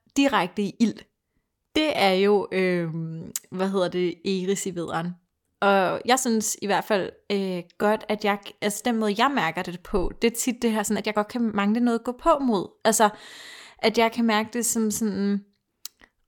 direkte i ild, det er jo, øh, hvad hedder det, Eris i vederen. Og jeg synes i hvert fald øh, godt, at jeg, altså den måde, jeg mærker det på, det er tit det her, sådan, at jeg godt kan mangle noget at gå på mod. Altså, at jeg kan mærke det som sådan,